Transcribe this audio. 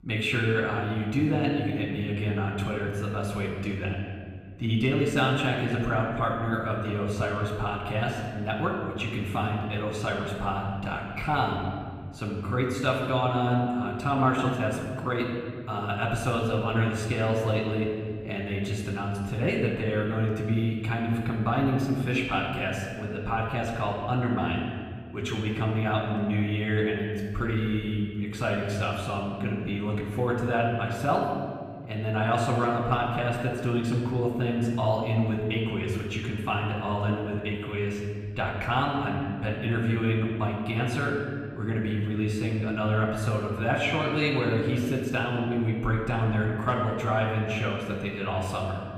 make sure uh, you do that. You can hit me again on Twitter. It's the best way to do that. The Daily Soundcheck is a proud partner of the Osiris Podcast Network, which you can find at osirispod.com. Some great stuff going on. Uh, Tom Marshalls has some great. Uh, episodes of Under the Scales lately, and they just announced today that they are going to be kind of combining some fish podcasts with a podcast called Undermine, which will be coming out in the new year, and it's pretty exciting stuff. So I'm going to be looking forward to that myself. And then I also run a podcast that's doing some cool things all in with Aqueous, which you can find all in with aqueous.com. I've been interviewing Mike Ganser, we're going to be releasing another episode of that shortly where he sits down with me. We break down their incredible drive in shows that they did all summer.